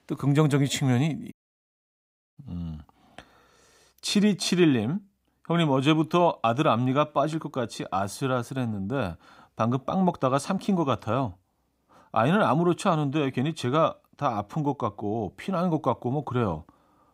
또, 긍정적인 측면이 있는 음. 7271님, 형님 어제부터 아들 앞니가 빠질 것 같이 아슬아슬 했는데, 방금 빵 먹다가 삼킨 것 같아요. 아이는 아무렇지 않은데, 괜히 제가 다 아픈 것 같고, 피나는 것 같고, 뭐, 그래요.